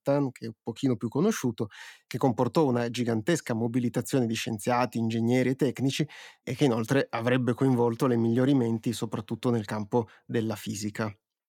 che è un pochino più conosciuto, che comportò una gigantesca mobilitazione di scienziati, ingegneri e tecnici, e che inoltre avrebbe coinvolto le migliorimenti soprattutto nel campo della fisica.